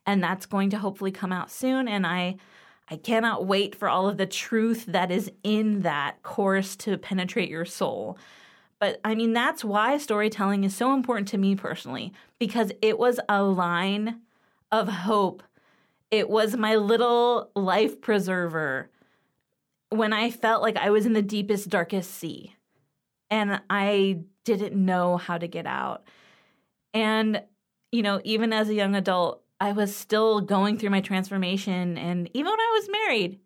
And that's going to hopefully come out soon. And I I cannot wait for all of the truth that is in that course to penetrate your soul. But I mean, that's why storytelling is so important to me personally, because it was a line of hope. It was my little life preserver when I felt like I was in the deepest, darkest sea and I didn't know how to get out. And, you know, even as a young adult, I was still going through my transformation and even when I was married.